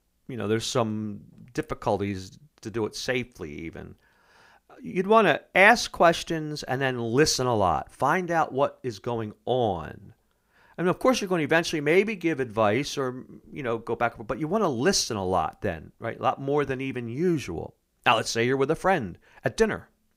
you know, there's some difficulties to do it safely, even, you'd want to ask questions and then listen a lot, find out what is going on. I and mean, of course, you're going to eventually maybe give advice or, you know, go back. But you want to listen a lot then, right? A lot more than even usual. Now, let's say you're with a friend at dinner.